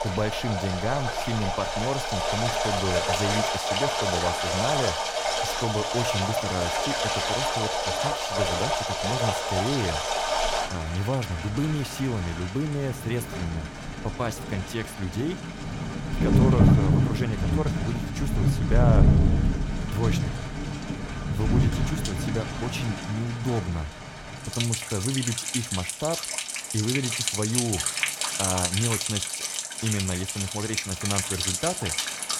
к большим деньгам, к сильным партнерствам, к тому, чтобы заявить о себе, чтобы вас узнали чтобы очень быстро расти, это просто вот поставьте себе задачу как можно скорее, неважно любыми силами, любыми средствами попасть в контекст людей, в которых, в окружении которых вы будете чувствовать себя двоечником, вы будете чувствовать себя очень неудобно, потому что вы видите их масштаб и вы видите свою мелочность именно если мы смотрите на финансовые результаты